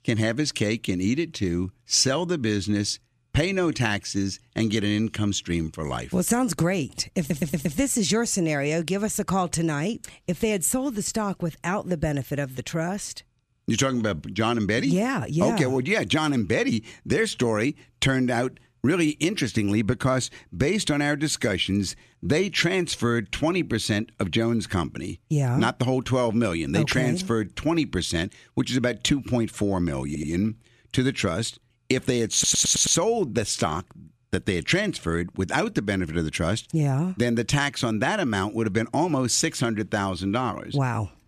can have his cake and eat it too, sell the business. Pay no taxes and get an income stream for life. Well, it sounds great. If this is your scenario, give us a call tonight. If they had sold the stock without the benefit of the trust, you're talking about John and Betty. Yeah, yeah. Okay, well, yeah, John and Betty. Their story turned out really interestingly because, based on our discussions, they transferred twenty percent of Jones Company. Yeah, not the whole twelve million. They okay. transferred twenty percent, which is about two point four million, to the trust. If they had sold the stock. That they had transferred without the benefit of the trust, yeah. Then the tax on that amount would have been almost six hundred thousand dollars. Wow!